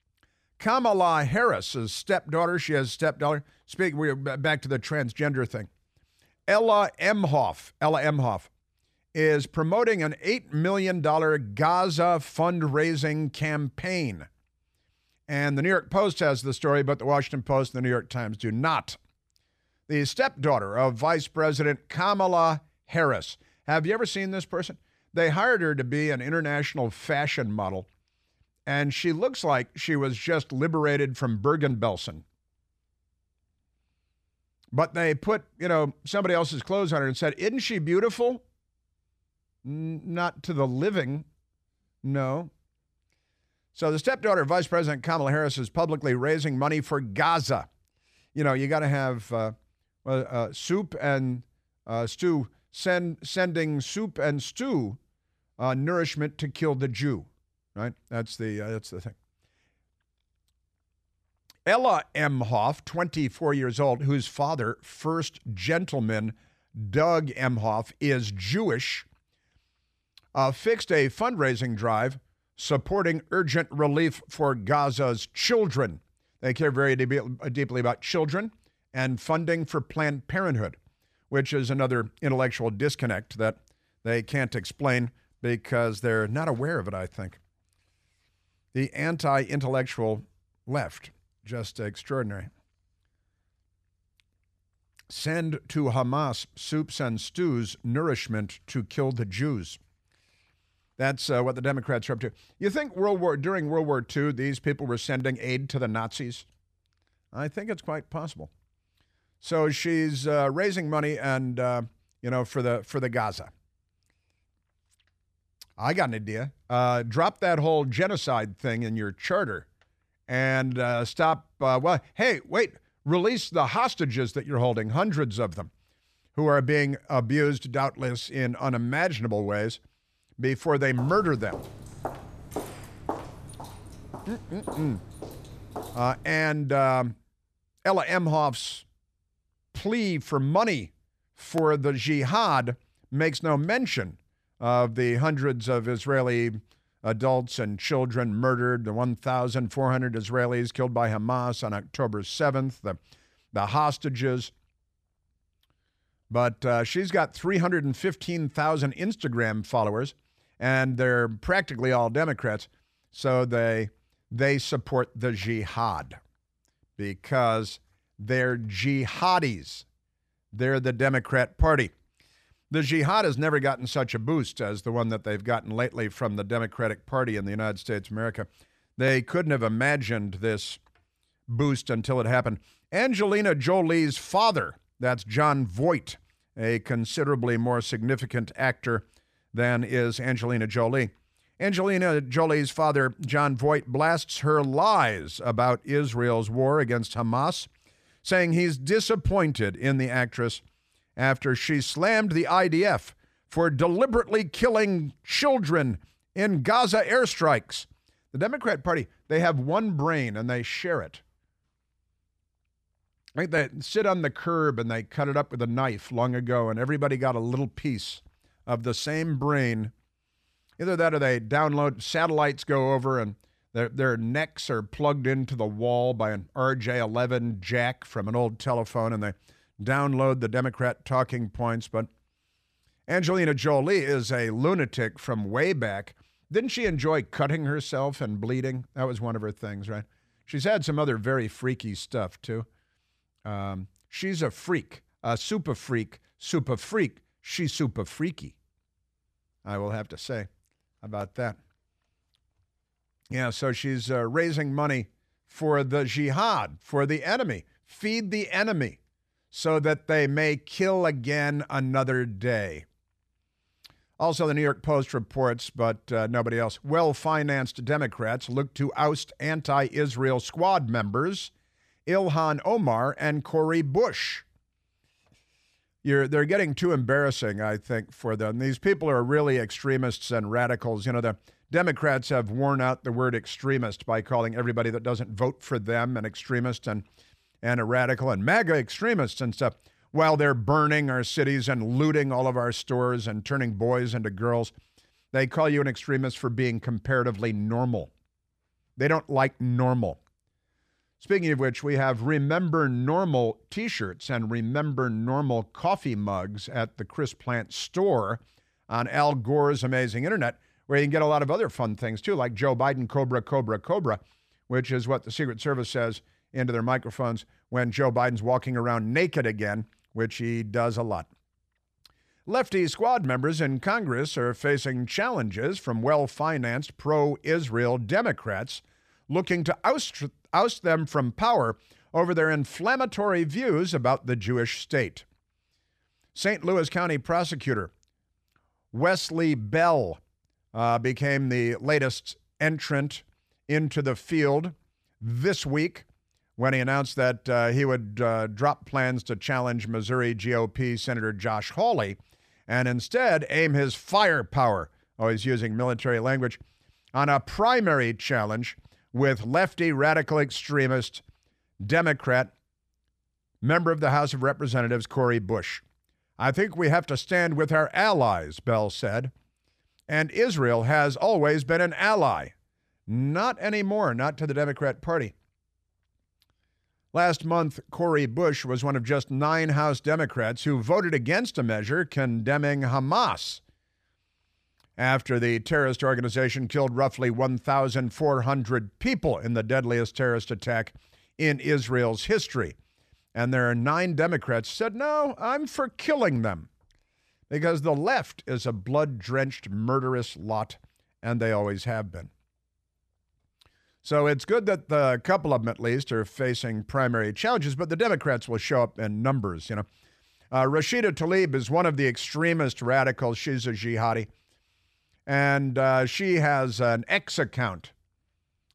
Kamala Harris's stepdaughter. She has stepdaughter. Speak we're back to the transgender thing. Ella Emhoff. Ella Emhoff is promoting an 8 million dollar Gaza fundraising campaign. And the New York Post has the story but the Washington Post and the New York Times do not. The stepdaughter of Vice President Kamala Harris. Have you ever seen this person? They hired her to be an international fashion model and she looks like she was just liberated from Bergen Belsen. But they put, you know, somebody else's clothes on her and said, "Isn't she beautiful?" Not to the living. No. So the stepdaughter of Vice President Kamala Harris is publicly raising money for Gaza. You know, you got to have uh, uh, soup and uh, stew, Send, sending soup and stew uh, nourishment to kill the Jew, right? That's the, uh, that's the thing. Ella Emhoff, 24 years old, whose father, First Gentleman Doug Emhoff, is Jewish. Uh, fixed a fundraising drive supporting urgent relief for Gaza's children. They care very debil- deeply about children and funding for Planned Parenthood, which is another intellectual disconnect that they can't explain because they're not aware of it, I think. The anti intellectual left, just extraordinary. Send to Hamas soups and stews, nourishment to kill the Jews. That's uh, what the Democrats are up to. You think World War, during World War II these people were sending aid to the Nazis? I think it's quite possible. So she's uh, raising money and uh, you know, for the, for the Gaza. I got an idea. Uh, drop that whole genocide thing in your charter and uh, stop, uh, well, hey, wait, release the hostages that you're holding, hundreds of them, who are being abused, doubtless in unimaginable ways. Before they murder them. Uh, and uh, Ella Emhoff's plea for money for the jihad makes no mention of the hundreds of Israeli adults and children murdered, the 1,400 Israelis killed by Hamas on October 7th, the, the hostages. But uh, she's got 315,000 Instagram followers. And they're practically all Democrats, so they, they support the jihad because they're jihadis. They're the Democrat Party. The jihad has never gotten such a boost as the one that they've gotten lately from the Democratic Party in the United States of America. They couldn't have imagined this boost until it happened. Angelina Jolie's father, that's John Voigt, a considerably more significant actor. Than is Angelina Jolie. Angelina Jolie's father, John Voigt, blasts her lies about Israel's war against Hamas, saying he's disappointed in the actress after she slammed the IDF for deliberately killing children in Gaza airstrikes. The Democrat Party, they have one brain and they share it. They sit on the curb and they cut it up with a knife long ago, and everybody got a little piece. Of the same brain, either that or they download satellites go over and their their necks are plugged into the wall by an RJ11 jack from an old telephone, and they download the Democrat talking points. But Angelina Jolie is a lunatic from way back. Didn't she enjoy cutting herself and bleeding? That was one of her things, right? She's had some other very freaky stuff too. Um, she's a freak, a super freak, super freak she's super freaky i will have to say about that yeah so she's uh, raising money for the jihad for the enemy feed the enemy so that they may kill again another day also the new york post reports but uh, nobody else well-financed democrats look to oust anti-israel squad members ilhan omar and corey bush you're, they're getting too embarrassing, I think, for them. These people are really extremists and radicals. You know, the Democrats have worn out the word extremist by calling everybody that doesn't vote for them an extremist and, and a radical and mega extremists and stuff. while they're burning our cities and looting all of our stores and turning boys into girls, they call you an extremist for being comparatively normal. They don't like normal. Speaking of which, we have Remember Normal t shirts and Remember Normal coffee mugs at the Chris Plant store on Al Gore's amazing internet, where you can get a lot of other fun things too, like Joe Biden, Cobra, Cobra, Cobra, which is what the Secret Service says into their microphones when Joe Biden's walking around naked again, which he does a lot. Lefty squad members in Congress are facing challenges from well financed pro Israel Democrats. Looking to oust, oust them from power over their inflammatory views about the Jewish state, St. Louis County Prosecutor Wesley Bell uh, became the latest entrant into the field this week when he announced that uh, he would uh, drop plans to challenge Missouri GOP Senator Josh Hawley and instead aim his firepower—oh, he's using military language—on a primary challenge. With lefty radical extremist Democrat, member of the House of Representatives, Cory Bush. I think we have to stand with our allies, Bell said. And Israel has always been an ally. Not anymore, not to the Democrat Party. Last month, Cory Bush was one of just nine House Democrats who voted against a measure condemning Hamas. After the terrorist organization killed roughly 1,400 people in the deadliest terrorist attack in Israel's history, and there are nine Democrats who said, "No, I'm for killing them," because the left is a blood-drenched, murderous lot, and they always have been. So it's good that the couple of them at least are facing primary challenges, but the Democrats will show up in numbers. You know, uh, Rashida Talib is one of the extremist radicals. She's a jihadi. And uh, she has an X account.